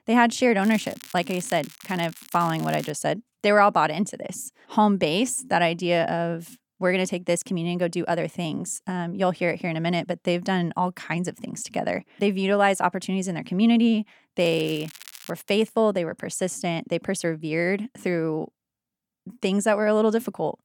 They had shared ownership, like I said, kind of following what I just said, they were all bought into this. Home base, that idea of we're gonna take this community and go do other things. Um, you'll hear it here in a minute, but they've done all kinds of things together. They've utilized opportunities in their community. They were faithful. They were persistent. They persevered through things that were a little difficult.